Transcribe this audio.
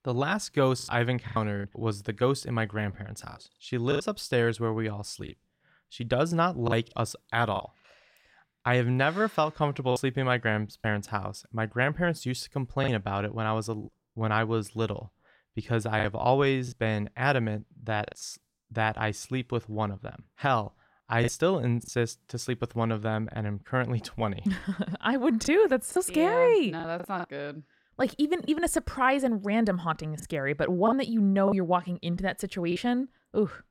The last ghost I've encountered was the ghost in my grandparents' house. She lives upstairs where we all sleep. She does not like us at all. I have never felt comfortable sleeping in my grandparents' house. My grandparents used to complain about it when I was, a, when I was little because I have always been adamant that's, that I sleep with one of them. Hell i still insist to sleep with one of them and i'm currently twenty i would too that's so scary yeah, no that's not good like even even a surprise and random haunting is scary but one that you know you're walking into that situation ugh